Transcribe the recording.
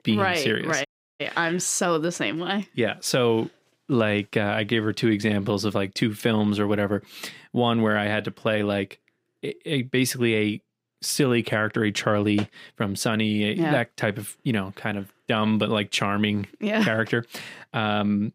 being right, serious. Right. I'm so the same way. Yeah. So like uh, I gave her two examples of like two films or whatever, one where I had to play like a, a basically a silly character, a Charlie from Sunny, a, yeah. that type of you know kind of dumb but like charming yeah. character, Um,